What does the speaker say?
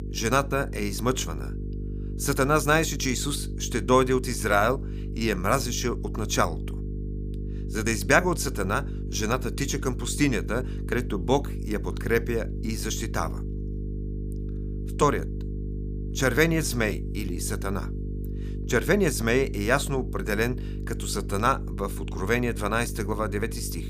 Жената е измъчвана. Сатана знаеше, че Исус ще дойде от Израел и я мразеше от началото. За да избяга от Сатана, жената тича към пустинята, където Бог я подкрепя и защитава. Вторият. Червеният змей или Сатана. Червеният змей е ясно определен като Сатана в Откровение 12 глава 9 стих.